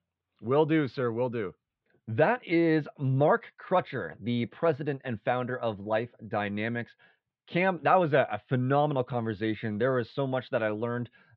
will do sir will do that is mark crutcher the president and founder of life dynamics Cam, that was a, a phenomenal conversation. There was so much that I learned